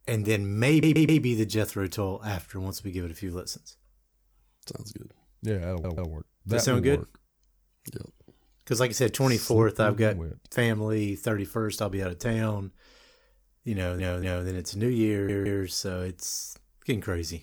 and then maybe the jethro toll after once we give it a few listens sounds good yeah that'll work that, that sound good because yep. like i said 24th slippery i've got went. family 31st i'll be out of town you know then it's new year's so it's getting crazy